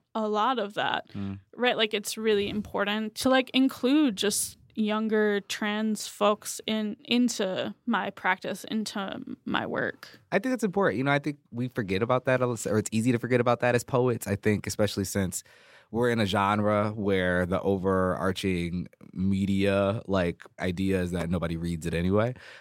a lot of that mm. right like it's really important to like include just younger trans folks in into my practice into my work i think that's important you know i think we forget about that or it's easy to forget about that as poets i think especially since we're in a genre where the overarching media-like idea is that nobody reads it anyway.